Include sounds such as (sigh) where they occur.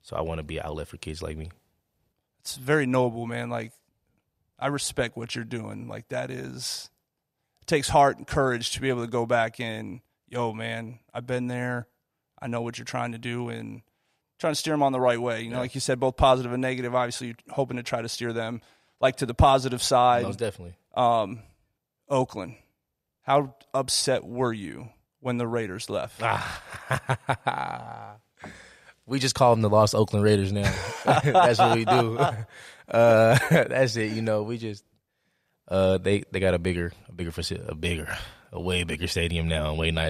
so i want to be out outlet for kids like me it's very noble man like i respect what you're doing like that is it takes heart and courage to be able to go back and, yo man i've been there i know what you're trying to do and I'm trying to steer them on the right way you know yeah. like you said both positive and negative obviously you're hoping to try to steer them like to the positive side Most definitely um, oakland how upset were you when the raiders left (laughs) We just call them the lost Oakland Raiders now. (laughs) that's what we do. Uh, that's it. You know, we just uh, they they got a bigger, a bigger, a bigger, a way bigger stadium now, and way